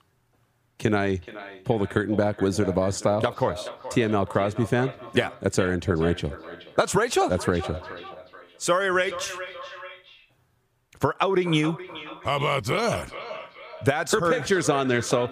can i pull the curtain back wizard of oz style of course tml crosby fan yeah that's our intern rachel that's rachel that's rachel sorry rach for outing you how about that that's her, her picture's on there, so